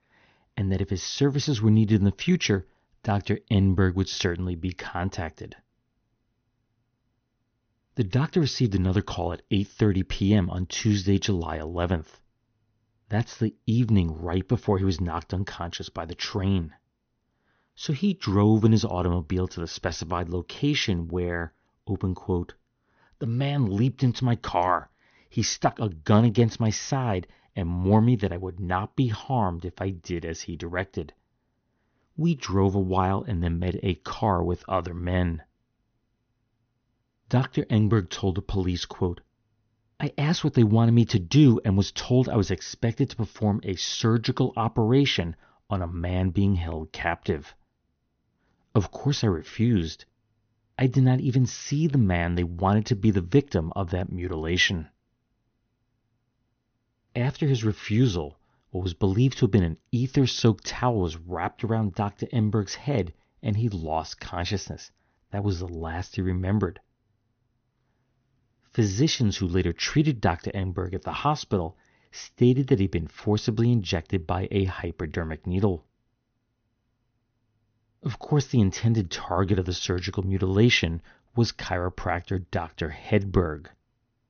and that if his services were needed in the future dr enberg would certainly be contacted the doctor received another call at 8:30 p.m. on tuesday july 11th that's the evening right before he was knocked unconscious by the train so he drove in his automobile to the specified location where, open quote, the man leaped into my car. He stuck a gun against my side and warned me that I would not be harmed if I did as he directed. We drove a while and then met a car with other men. Dr. Engberg told the police, quote, I asked what they wanted me to do and was told I was expected to perform a surgical operation on a man being held captive of course i refused i did not even see the man they wanted to be the victim of that mutilation after his refusal what was believed to have been an ether soaked towel was wrapped around dr. enberg's head and he lost consciousness that was the last he remembered physicians who later treated dr. enberg at the hospital stated that he had been forcibly injected by a hypodermic needle of course, the intended target of the surgical mutilation was chiropractor Dr. Hedberg.